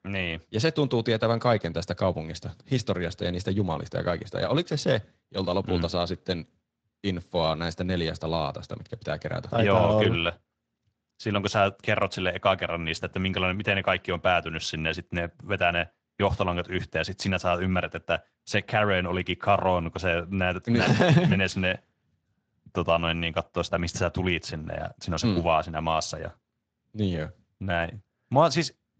Niin. Ja se tuntuu tietävän kaiken tästä kaupungista, historiasta ja niistä jumalista ja kaikista. Ja oliko se se, jolta lopulta mm. saa sitten infoa näistä neljästä laatasta, mitkä pitää kerätä? Joo, kyllä silloin kun sä kerrot sille ekaa kerran niistä, että minkälainen, miten ne kaikki on päätynyt sinne, ja sitten ne vetää ne johtolankat yhteen, ja sitten sinä saa ymmärret, että se Karen olikin Karon, kun se näet että niin. menee sinne tota noin, niin katsoa sitä, mistä sä tulit sinne, ja siinä on se hmm. kuva maassa. Ja... Niin joo. Näin. Mua siis,